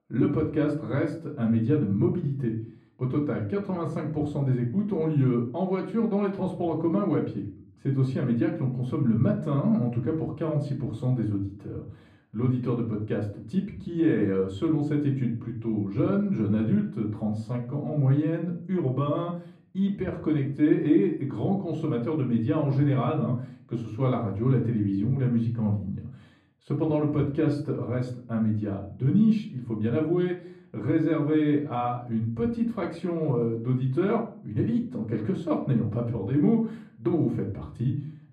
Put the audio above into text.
le podcast reste un média de mobilité. Au total, 85% des écoutes ont lieu en voiture, dans les transports en commun ou à pied. C'est aussi un média que l'on consomme le matin, en tout cas pour 46% des auditeurs. L'auditeur de podcast type qui est, selon cette étude, plutôt jeune, jeune adulte, 35 ans en moyenne, urbain, hyper connecté et grand consommateur de médias en général, hein, que ce soit la radio, la télévision ou la musique en ligne. Cependant, le podcast reste un média de niche, il faut bien l'avouer, réservé à une petite fraction d'auditeurs, une élite en quelque sorte, n'ayant pas peur des mots, dont vous faites partie.